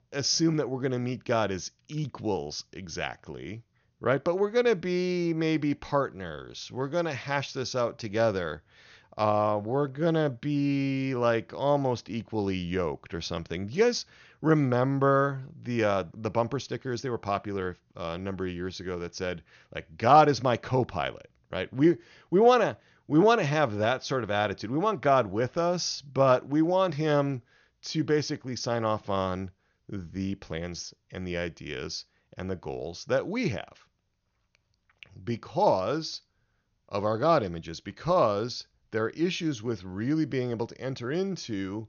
assume that we're going to meet God as equals exactly, right? But we're going to be maybe partners. We're going to hash this out together. Uh, we're going to be like almost equally yoked or something. Yes. Remember the uh, the bumper stickers they were popular uh, a number of years ago that said like God is my co-pilot, right? We we want we want to have that sort of attitude. We want God with us, but we want him to basically sign off on the plans and the ideas and the goals that we have. Because of our god images, because there are issues with really being able to enter into